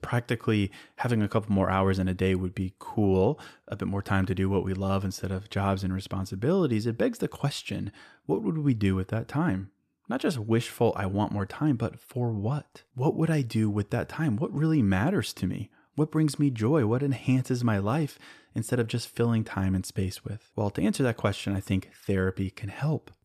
practically having a couple more hours in a day would be cool, a bit more time to do what we love instead of jobs and responsibilities, it begs the question, what would we do with that time? Not just wishful, I want more time, but for what? What would I do with that time? What really matters to me? What brings me joy? What enhances my life instead of just filling time and space with? Well, to answer that question, I think therapy can help.